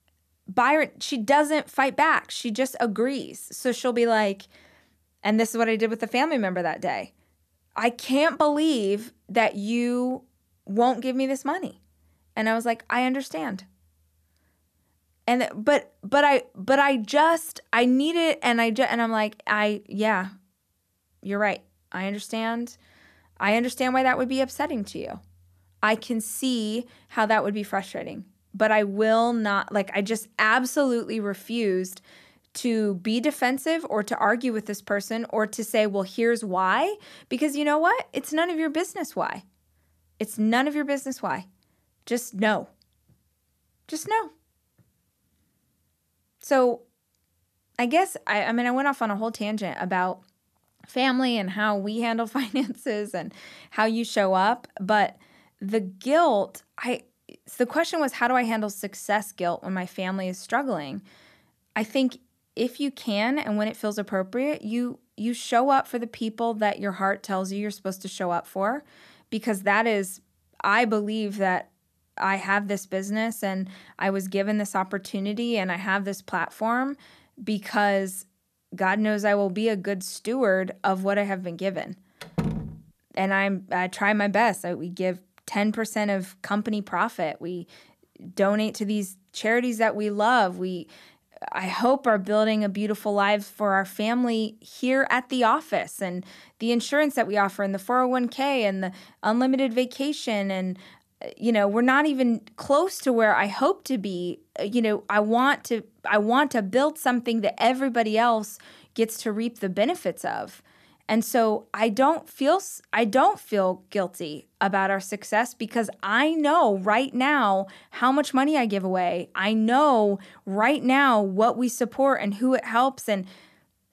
Byron she doesn't fight back. She just agrees. So she'll be like, and this is what I did with the family member that day. I can't believe that you won't give me this money. And I was like, I understand. And th- but but I but I just I need it and I just, and I'm like, I yeah, you're right. I understand. I understand why that would be upsetting to you. I can see how that would be frustrating, but I will not, like, I just absolutely refused to be defensive or to argue with this person or to say, well, here's why. Because you know what? It's none of your business why. It's none of your business why. Just no. Just no. So I guess I, I mean, I went off on a whole tangent about family and how we handle finances and how you show up but the guilt i so the question was how do i handle success guilt when my family is struggling i think if you can and when it feels appropriate you you show up for the people that your heart tells you you're supposed to show up for because that is i believe that i have this business and i was given this opportunity and i have this platform because God knows I will be a good steward of what I have been given, and I I try my best. We give ten percent of company profit. We donate to these charities that we love. We I hope are building a beautiful life for our family here at the office and the insurance that we offer and the four hundred one k and the unlimited vacation and you know we're not even close to where i hope to be you know i want to i want to build something that everybody else gets to reap the benefits of and so i don't feel i don't feel guilty about our success because i know right now how much money i give away i know right now what we support and who it helps and